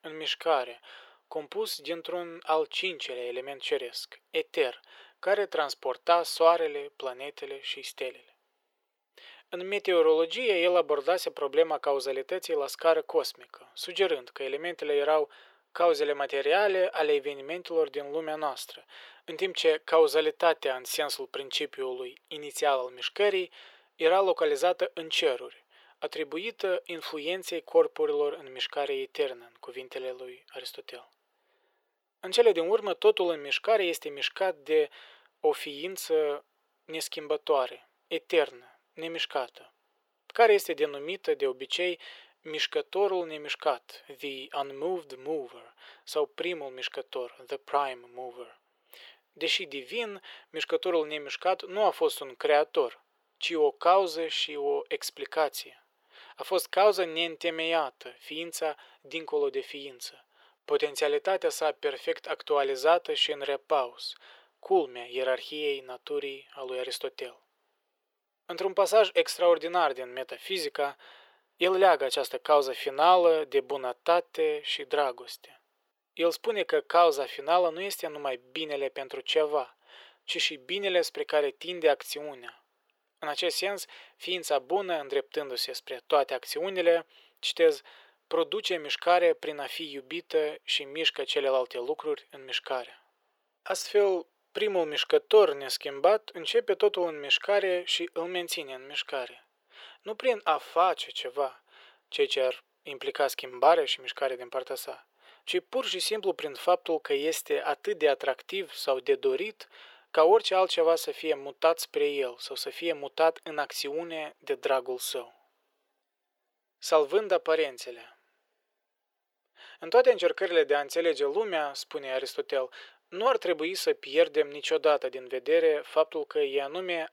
în mișcare, compus dintr-un al cincilea element ceresc, Eter, care transporta soarele, planetele și stelele. În meteorologie, el abordase problema cauzalității la scară cosmică, sugerând că elementele erau cauzele materiale ale evenimentelor din lumea noastră, în timp ce cauzalitatea în sensul principiului inițial al mișcării era localizată în ceruri, atribuită influenței corpurilor în mișcare eternă, în cuvintele lui Aristotel. În cele din urmă, totul în mișcare este mișcat de o ființă neschimbătoare, eternă, nemișcată, care este denumită de obicei mișcătorul nemișcat, the unmoved mover, sau primul mișcător, the prime mover. Deși divin, mișcătorul nemișcat nu a fost un creator, ci o cauză și o explicație. A fost cauză neîntemeiată, ființa dincolo de ființă. Potențialitatea sa perfect actualizată și în repaus, culmea ierarhiei naturii a lui Aristotel. Într-un pasaj extraordinar din Metafizica, el leagă această cauză finală de bunătate și dragoste. El spune că cauza finală nu este numai binele pentru ceva, ci și binele spre care tinde acțiunea. În acest sens, ființa bună, îndreptându-se spre toate acțiunile, citez, produce mișcare prin a fi iubită și mișcă celelalte lucruri în mișcare. Astfel, primul mișcător neschimbat începe totul în mișcare și îl menține în mișcare nu prin a face ceva, ceea ce ar implica schimbare și mișcare din partea sa, ci pur și simplu prin faptul că este atât de atractiv sau de dorit ca orice altceva să fie mutat spre el sau să fie mutat în acțiune de dragul său. Salvând aparențele În toate încercările de a înțelege lumea, spune Aristotel, nu ar trebui să pierdem niciodată din vedere faptul că e anume